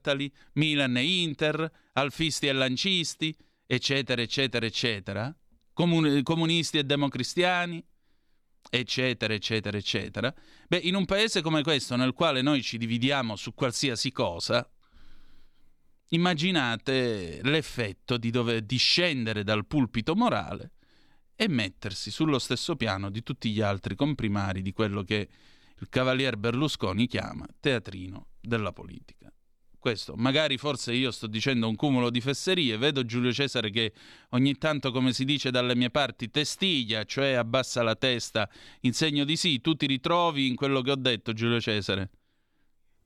Milan e Inter, Alfisti e Lancisti, eccetera, eccetera, eccetera, comun- comunisti e democristiani, eccetera, eccetera, eccetera. Beh, in un paese come questo, nel quale noi ci dividiamo su qualsiasi cosa, immaginate l'effetto di dover discendere dal pulpito morale. E mettersi sullo stesso piano di tutti gli altri comprimari di quello che il cavalier Berlusconi chiama teatrino della politica. Questo, magari forse io sto dicendo un cumulo di fesserie, vedo Giulio Cesare che ogni tanto, come si dice dalle mie parti, testiglia, cioè abbassa la testa, in segno di sì, tu ti ritrovi in quello che ho detto, Giulio Cesare.